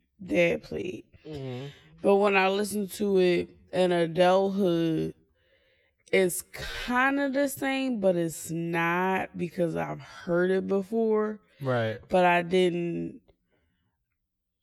dad played. Mm-hmm. But when I listen to it in adulthood, it's kind of the same, but it's not because I've heard it before. Right. But I didn't.